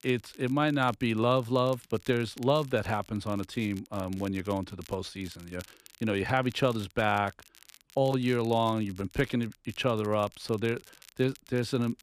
it's it might not be love, love, but there's love that happens on a team um, when you're going to the postseason. You're, you know you have each other's back all year long, you've been picking each other up, so there, there's, there's an,